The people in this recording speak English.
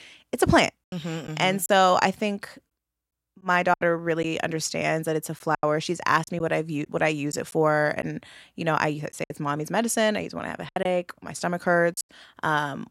it's a plant mm-hmm, mm-hmm. and so i think my daughter really understands that it's a flower she's asked me what i u- what I use it for and you know i say it's mommy's medicine i just want to have a headache my stomach hurts um,